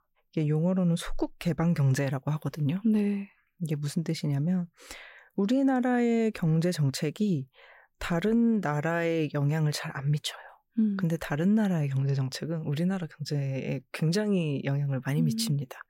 이게 용어로는 소국 개방 경제라고 하거든요. 네. 이게 무슨 뜻이냐면 우리나라의 경제 정책이 다른 나라의 영향을 잘안 미쳐요. 근데 음. 다른 나라의 경제 정책은 우리나라 경제에 굉장히 영향을 많이 미칩니다.